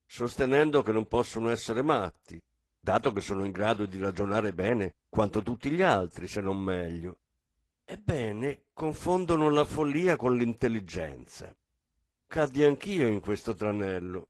sostenendo che non possono essere matti. Dato che sono in grado di ragionare bene quanto tutti gli altri, se non meglio. Ebbene, confondono la follia con l'intelligenza. Caddi anch'io in questo tranello,